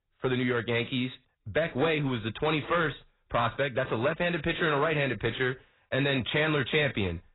for the New York Yankees, Beck Way, who was the 21st. Prospect, that's a left-handed pitcher and a right-handed pitcher. And then Chandler Champion.